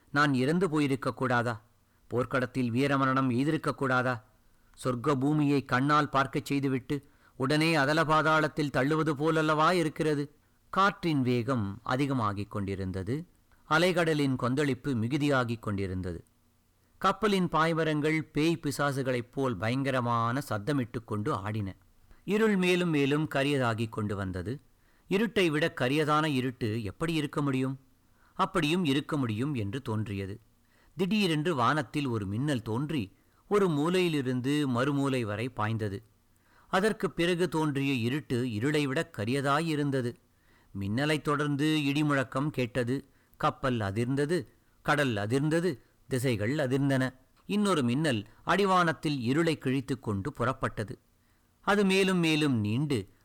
நான் இறந்து போயிருக்கக்கூடாதா போர்க்கடத்தில் வீரமரணம் எய்திருக்கக்கூடாதா சொர்க்க பூமியை கண்ணால் பார்க்கச் செய்துவிட்டு உடனே அதலபாதாளத்தில் தள்ளுவது போலல்லவா இருக்கிறது காற்றின் வேகம் அதிகமாகிக் கொண்டிருந்தது அலைகடலின் கொந்தளிப்பு மிகுதியாகிக் கொண்டிருந்தது கப்பலின் பாய்மரங்கள் பிசாசுகளைப் போல் பயங்கரமான சத்தமிட்டுக் கொண்டு ஆடின இருள் மேலும் மேலும் கரியதாகிக் கொண்டு வந்தது இருட்டை இருட்டைவிடக் கரியதான இருட்டு எப்படி இருக்க முடியும் அப்படியும் இருக்க முடியும் என்று தோன்றியது திடீரென்று வானத்தில் ஒரு மின்னல் தோன்றி ஒரு மூலையிலிருந்து மறுமூலை வரை பாய்ந்தது அதற்கு பிறகு தோன்றிய இருட்டு இருளை இருளைவிடக் கரியதாயிருந்தது மின்னலைத் தொடர்ந்து இடிமுழக்கம் கேட்டது கப்பல் அதிர்ந்தது கடல் அதிர்ந்தது திசைகள் அதிர்ந்தன இன்னொரு மின்னல் அடிவானத்தில் இருளை கிழித்துக் கொண்டு புறப்பட்டது அது மேலும் மேலும் நீண்டு